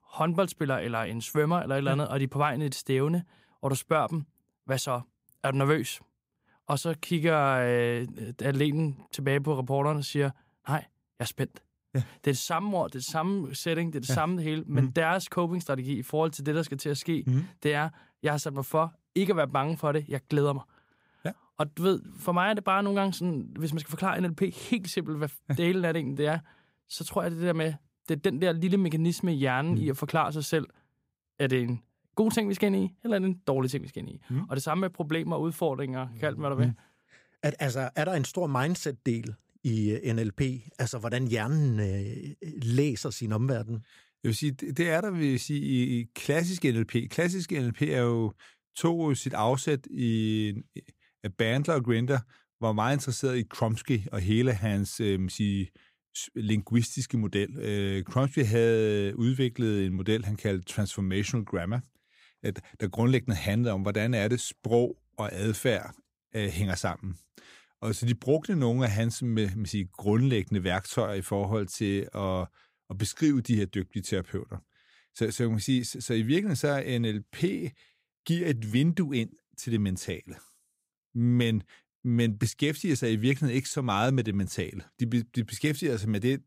håndboldspiller eller en svømmer eller et ja. eller andet, og de er på vej ind i et stævne, og du spørger dem, hvad så? Er du nervøs? og så kigger øh, atleten tilbage på reporteren og siger, nej, jeg er spændt. Ja. Det er det samme ord, det er det samme sætning det er det ja. samme det hele, men mm. deres coping-strategi i forhold til det, der skal til at ske, mm. det er, jeg har sat mig for ikke at være bange for det, jeg glæder mig. Ja. Og du ved, for mig er det bare nogle gange sådan, hvis man skal forklare NLP helt simpelt, hvad delen af delen det er, så tror jeg, at det der med det er den der lille mekanisme i hjernen, mm. i at forklare sig selv, at det en gode ting vi skal ind i, eller er det en dårlig ting vi skal ind i, mm. og det samme med problemer og udfordringer kaldt hvad der er. altså er der en stor mindset del i NLP. Altså hvordan hjernen uh, læser sin omverden? Jeg vil sige, det er der jeg vil sige i klassisk NLP. Klassisk NLP er jo to sit afsæt i at Bandler og Grinder, var meget interesseret i Chomsky og hele hans uh, sige linguistiske model. Chomsky uh, havde udviklet en model han kaldte transformational grammar at der grundlæggende handler om, hvordan er det sprog og adfærd uh, hænger sammen. Og så de brugte nogle af hans, sige, grundlæggende værktøjer i forhold til at, at beskrive de her dygtige terapeuter. Så, så man kan sige, så, så i virkeligheden så NLP giver et vindue ind til det mentale. Men men beskæftiger sig i virkeligheden ikke så meget med det mentale. De de beskæftiger sig med det